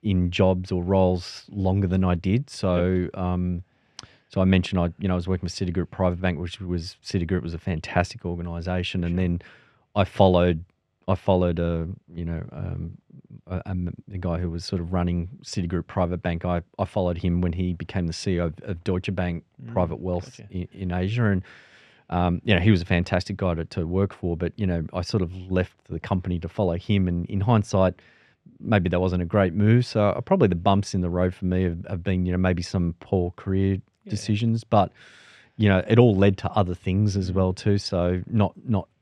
in jobs or roles longer than I did. So um so I mentioned I, you know, I was working with Citigroup Private Bank, which was Citigroup was a fantastic organisation. Sure. And then I followed, I followed a, you know, um, a, a guy who was sort of running Citigroup Private Bank. I, I followed him when he became the CEO of, of Deutsche Bank Private mm, Wealth okay. in, in Asia, and um, you know he was a fantastic guy to, to work for. But you know, I sort of left the company to follow him, and in hindsight, maybe that wasn't a great move. So probably the bumps in the road for me have, have been, you know, maybe some poor career decisions but you know it all led to other things as well too so not not